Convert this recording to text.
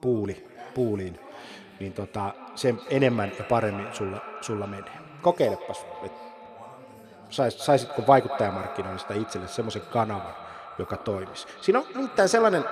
puuliin, niin tota, sen enemmän ja paremmin sulla, sulla menee. Kokeilepas, et saisitko vaikuttajamarkkinoinnista itselle semmoisen kanavan, joka toimisi. Siinä on nimittäin sellainen,